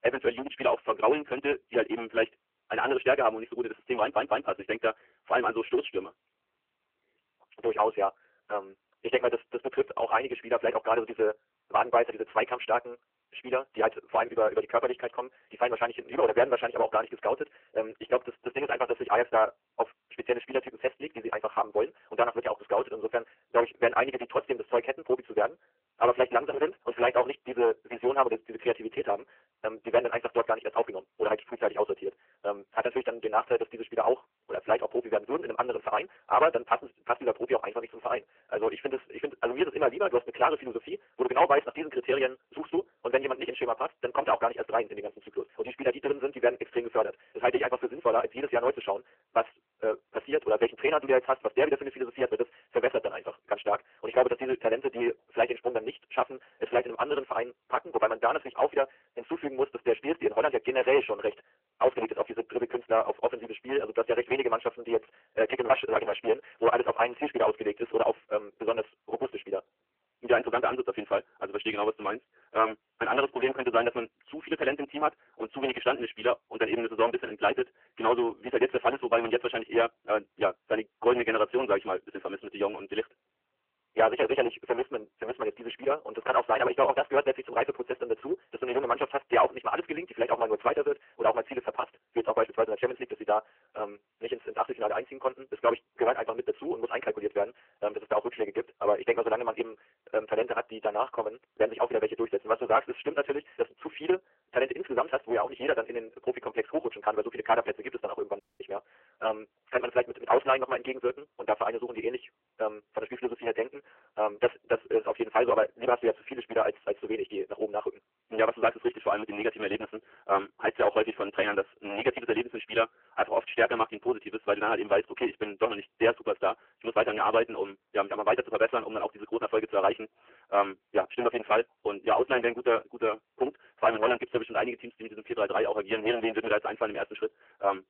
eventuell Jugendspieler auch vergraulen könnte, die halt eben vielleicht eine andere Stärke haben und nicht so gut in das System reinpassen. Ich denke da vor allem an so Stoßstürmer. Durchaus, ja. Ähm, ich denke mal, dass das betrifft auch einige Spieler, vielleicht auch gerade so diese Wadenbeißer, diese zweikampfstarken Spieler, die halt vor allem über, über die Körperlichkeit kommen, die fallen wahrscheinlich hinten über oder werden wahrscheinlich aber auch gar nicht gescoutet. Ähm, ich glaube, das, das Ding ist einfach, dass sich Ajax da auf spezielle Spielertypen festlegt, die sie einfach haben wollen und danach wird ja auch gescoutet und insofern glaube ich werden einige, die trotzdem das Zeug hätten, Profi zu werden, aber vielleicht langsam sind und vielleicht auch nicht diese Vision haben oder diese Kreativität haben, ähm, die werden dann einfach dort gar nicht erst aufgenommen oder halt frühzeitig aussortiert. Ähm, hat natürlich dann den Nachteil, dass diese Spieler auch oder vielleicht auch Profi werden würden in einem anderen Verein. Aber dann passt dieser Profi auch einfach nicht zum Verein. Also ich finde es, ich finde, also mir ist es immer lieber, du hast eine klare Philosophie, wo du genau weißt, nach diesen Kriterien suchst du. Und wenn jemand nicht ins Schema passt, dann kommt er auch gar nicht erst rein in den ganzen Zyklus. Und die Spieler, die drin sind, die werden extrem gefördert. Das halte ich einfach für sinnvoller, als jedes Jahr neu zu schauen, was äh, passiert oder welchen Trainer du da jetzt hast, was der wieder für eine Philosophie hat. Wird das verwässert dann einfach ganz stark und ich glaube, dass diese Talente, die vielleicht den Sprung dann nicht schaffen, es vielleicht in einem anderen Verein packen, wobei man da natürlich auch wieder hinzufügen muss, dass der Spielstil in Holland ja generell schon recht ausgelegt ist auf diese Dribbelkünstler auf offensives Spiel, also du hast ja recht wenige Mannschaften, die jetzt äh, Kick and Rush, sage ich mal, spielen, wo alles auf einen Zielspieler ausgelegt ist oder auf ähm, besonders robuste Spieler ja, interessanter Ansatz auf jeden Fall. Also verstehe genau, was du meinst. Ähm, ein anderes Problem könnte sein, dass man zu viele Talente im Team hat und zu wenig gestandene Spieler und dann eben eine Saison ein bisschen entgleitet. Genauso wie es halt jetzt der Fall ist, wobei man jetzt wahrscheinlich eher äh, ja seine goldene Generation, sage ich mal, ein bisschen vermisst mit de Jong und de Ligt. Ja sicher sicherlich vermisst man vermisst man jetzt diese Spieler und das kann auch sein aber ich glaube auch das gehört letztlich zum Reifeprozess dann dazu dass du eine junge Mannschaft hast der auch nicht mal alles gelingt die vielleicht auch mal nur Zweiter wird oder auch mal Ziele verpasst wie jetzt auch beispielsweise in der Champions League dass sie da ähm, nicht ins ins Achtelfinale einziehen konnten das glaube ich gehört einfach mit dazu und muss einkalkuliert werden ähm, dass es da auch Rückschläge gibt aber ich denke mal solange man eben ähm, Talente hat, die danach kommen, werden sich auch wieder welche durchsetzen. Was du sagst, es stimmt natürlich, dass du zu viele Talente insgesamt hast, wo ja auch nicht jeder dann in den Profikomplex hochrutschen kann, weil so viele Kaderplätze gibt es dann auch irgendwann nicht mehr. Ähm, könnte man vielleicht mit, mit Ausleihen nochmal entgegenwirken und da Vereine suchen, die ähnlich ähm, von der Spielphilosophie her denken. Ähm, das, das ist auf jeden Fall so, aber lieber hast du ja zu viele Spieler als, als zu wenig, die nach oben nachrücken. Ja, was du sagst, ist richtig, vor allem mit den negativen Erlebnissen. Ähm, heißt's ja auch häufig von Trainern, dass ein negatives Erlebnis einen Spieler einfach oft stärker macht wie ein positives, weil du dann halt eben weißt, okay, ich bin doch noch nicht der Superstar. Ich muss weiter an mir arbeiten, um, ja, mich einfach weiter zu verbessern, um dann auch diese großen Erfolge zu erreichen. Ähm, ja, stimmt auf jeden Fall. Und ja, Ausleihen wäre ein guter, guter Punkt. Vor allem in Holland gibt es da bestimmt einige Teams, die mit diesem 4-3-3 auch agieren. Herenwehen würde mir da jetzt einfallen im ersten Schritt, ähm,